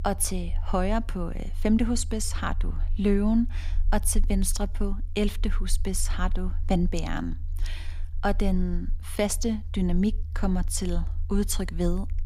Og til højre på femte husbis har du løven, og til venstre på 11. husbis har du vandbæren. Og den faste dynamik kommer til udtryk ved,